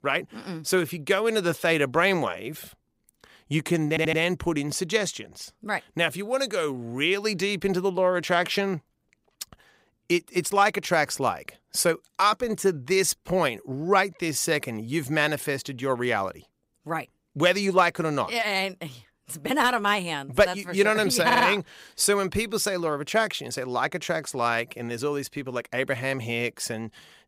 right Mm-mm. so if you go into the theta brainwave you can then put in suggestions. Right now, if you want to go really deep into the law of attraction, it it's like attracts like. So up until this point, right this second, you've manifested your reality. Right, whether you like it or not, yeah, it's been out of my hands. But that's you, for you know sure. what I'm yeah. saying. So when people say law of attraction, you say like attracts like, and there's all these people like Abraham Hicks and